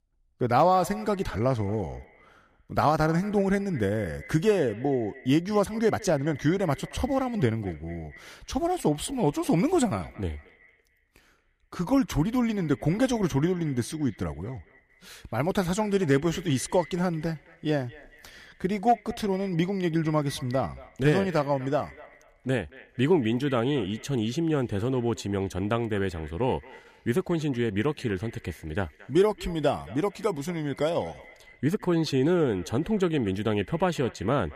나와 생각이 달라서 나와 다른 행동을 했는데 그게 뭐 예규와 상규에 맞지 않으면 규율에 맞춰 처벌하면 되는 거고 처벌할 수 없으면 어쩔 수 없는 거잖아요 네 그걸 조리돌리는데 공개적으로 조리돌리는데 쓰고 있더라고요 말 못한 사정들이 내부에서도 있을 것 같긴 한데. 예. 그리고 끝으로는 미국 얘기를좀 하겠습니다. 대선이 네. 다가옵니다. 네. 미국 민주당이 2020년 대선 후보 지명 전당대회 장소로 위스콘신주의 미러키를 선택했습니다. 미러키입니다. 미러키가 무슨 의미일까요? 위스콘신은 전통적인 민주당의 표밭이었지만